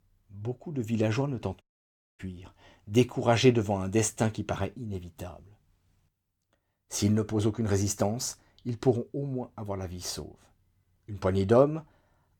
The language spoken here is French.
Beaucoup de villageois ne tentent fuir découragés devant un destin qui paraît inévitable. S'ils ne posent aucune résistance, ils pourront au moins avoir la vie sauve. Une poignée d'hommes,